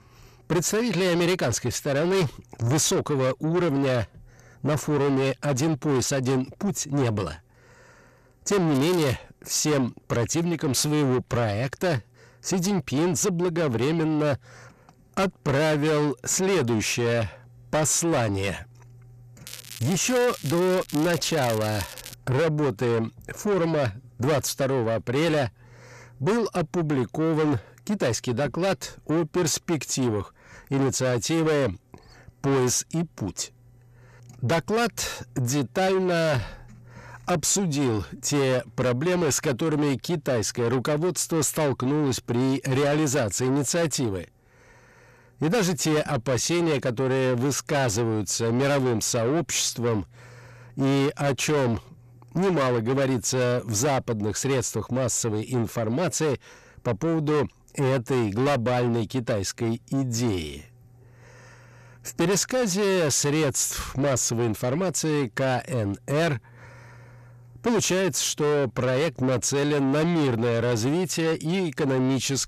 представители американской стороны высокого уровня на форуме «Один пояс, один путь» не было. Тем не менее, всем противникам своего проекта Си Цзиньпин заблаговременно отправил следующее послание еще до начала работы форума 22 апреля был опубликован китайский доклад о перспективах инициативы пояс и путь доклад детально обсудил те проблемы, с которыми китайское руководство столкнулось при реализации инициативы. И даже те опасения, которые высказываются мировым сообществом, и о чем немало говорится в западных средствах массовой информации по поводу этой глобальной китайской идеи. В пересказе средств массовой информации КНР Получается, что проект нацелен на мирное развитие и